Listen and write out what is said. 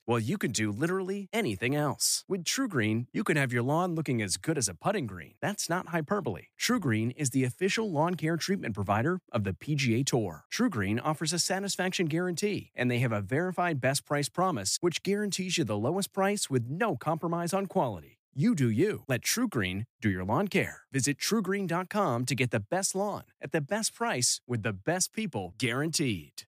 while you can do literally anything else. With True Green, you can have your lawn looking as good as a putting green. That's not hyperbole. True Green is the official lawn care treatment provider of the PGA Tour. True green offers a satisfaction guarantee, and they have a verified best price promise, which guarantees you the lowest price with no compromise on quality. You do you. Let True Green do your lawn care. Visit truegreen.com to get the best lawn at the best price with the best people guaranteed.